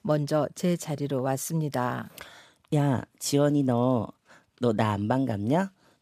먼저 제 자리로 왔습니다. 야, 지원이너너나안 반갑냐?